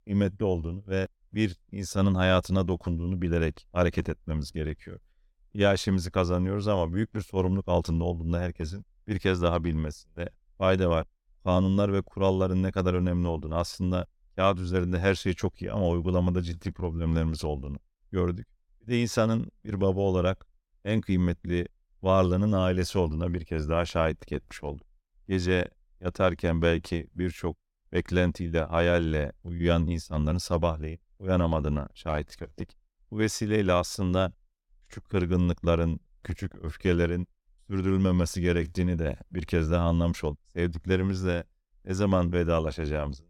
olduğunu ve bir insanın hayatına dokunduğunu bilerek hareket etmemiz gerekiyor. Yaşımızı kazanıyoruz ama büyük bir sorumluluk altında olduğunda herkesin bir kez daha bilmesi de fayda var. Kanunlar ve kuralların ne kadar önemli olduğunu aslında kağıt üzerinde her şey çok iyi ama uygulamada ciddi problemlerimiz olduğunu gördük. Bir de insanın bir baba olarak en kıymetli varlığının ailesi olduğuna bir kez daha şahitlik etmiş olduk. Gece yatarken belki birçok beklentiyle, hayalle uyuyan insanların sabahleyin uyanamadığına şahit ettik. Bu vesileyle aslında küçük kırgınlıkların, küçük öfkelerin sürdürülmemesi gerektiğini de bir kez daha anlamış olduk. Sevdiklerimizle ne zaman vedalaşacağımız